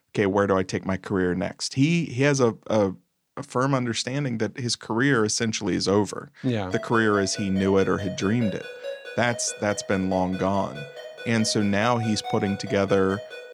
Okay, where do I take my career next? He he has a, a, a firm understanding that his career essentially is over. Yeah. The career as he knew it or had dreamed it. That's that's been long gone. And so now he's putting together,